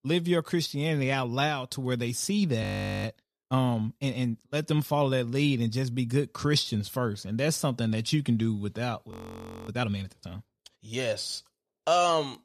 live your Christianity out loud to where they see that, um, and and let them follow that lead and just be good Christians first, and that's something that you can do without without a man at the time. Yes, um.